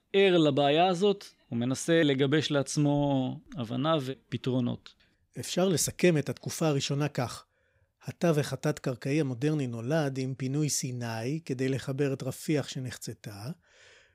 ער לבעיה הזאת הוא מנסה לגבש לעצמו הבנה ופתרונות. אפשר לסכם את התקופה הראשונה כך: התווך התת-קרקעי המודרני נולד עם פינוי סיני כדי לחבר את רפיח שנחצתה.